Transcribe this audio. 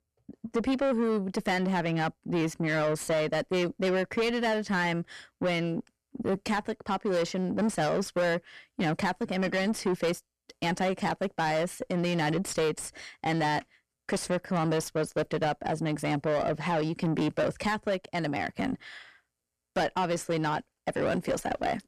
the people who defend having up these murals say that they, they were created at a time when the Catholic population themselves were, you know, Catholic immigrants who faced anti Catholic bias in the United States, and that Christopher Columbus was lifted up as an example of how you can be both Catholic and American, but obviously not. Everyone feels that way.